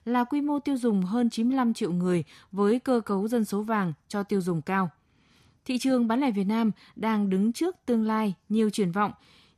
là quy mô tiêu dùng hơn 95 triệu người với cơ cấu dân số vàng cho tiêu dùng cao. Thị trường bán lẻ Việt Nam đang đứng trước tương lai nhiều triển vọng,